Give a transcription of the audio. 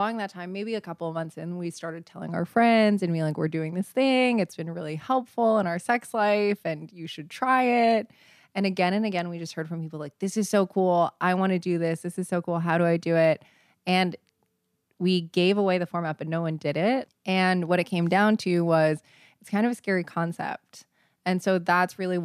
that time, maybe a couple of months in, we started telling our friends and we like, "We're doing this thing. It's been really helpful in our sex life, and you should try it." And again and again, we just heard from people like, "This is so cool. I want to do this. This is so cool. How do I do it?" And we gave away the format, but no one did it. And what it came down to was, it's kind of a scary concept. And so that's really